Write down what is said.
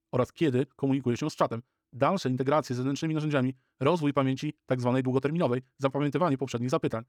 oraz kiedy komunikuje się z czatem. Dalsze integracje zewnętrznymi narzędziami, rozwój pamięci tzw. długoterminowej, zapamiętywanie poprzednich zapytań,